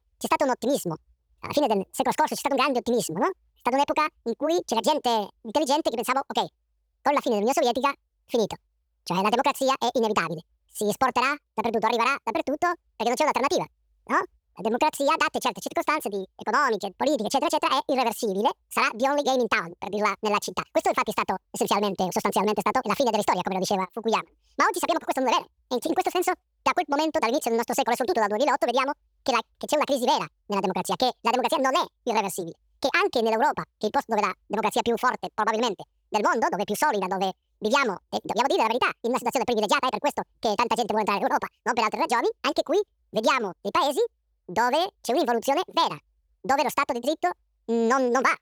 c'è stato un ottimismo alla fine del secolo scorso c'è stato un grande ottimismo no? è stata un'epoca in cui c'era gente intelligente che pensava ok, con la fine dell'Unione Sovietica finito, cioè la democrazia è inevitabile si esporterà dappertutto arriverà dappertutto perché non c'è un'alternativa no? la democrazia date certe circostanze di economiche politiche eccetera eccetera è irreversibile sarà the only game in town, per dirla, nella città. Questo infatti è stato essenzialmente, sostanzialmente è stato la fine della storia, come lo diceva Fukuyama. Ma oggi sappiamo che questo non è vero. e In questo senso, da quel momento, dall'inizio del nostro secolo e soprattutto dal 2008, vediamo che, la, che c'è una crisi vera nella democrazia, che la democrazia non è irreversibile, che anche nell'Europa, che è il posto dove la democrazia è più forte, probabilmente, del mondo dove è più solida, dove viviamo, de- dobbiamo dire la verità, in una situazione privilegiata, è per questo che tanta gente vuole entrare in Europa, non per altre ragioni. Anche qui vediamo dei paesi dove c'è un'involuzione vera, dove lo stato di diritto non, non va,